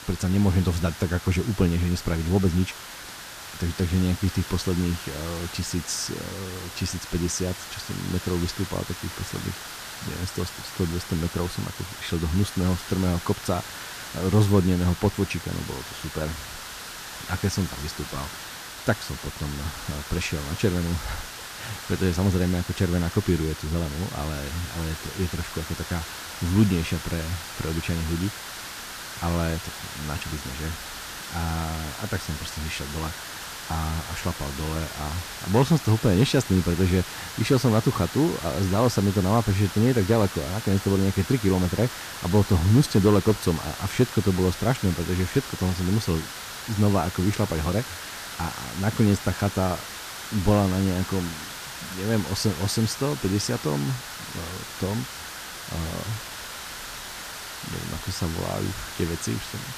predsa nemôžem to vzdať tak akože úplne, že nespraviť vôbec nič. Takže, takže nejakých tých posledných uh, čo som metrov vystúpal, tak tých posledných 900, 100, 100, 200 metrov som ako išiel do hnusného, strmého kopca, rozvodneného potvočíka, no bolo to super. A keď som tam vystúpal, tak som potom prešiel na červenú, pretože samozrejme ako červená kopíruje tú zelenú, ale, ale je, trošku ako taká vľudnejšia pre, pre obyčajných ľudí. Ale na čo by sme, že? A, a tak som proste si šiel dole a, a šlapal dole. A, a bol som z toho úplne nešťastný, pretože išiel som na tú chatu a zdalo sa mi to na mape, že to nie je tak ďaleko. A nakoniec to bolo nejaké 3 km a bolo to hnusne dole kopcom. A, a všetko to bolo strašné, pretože všetko to som to musel znova ako vyšlapať hore. A, a nakoniec tá chata bola na nejakom, neviem, 850 uh, tom. Uh, neviem, ako sa volá už tie veci. Už som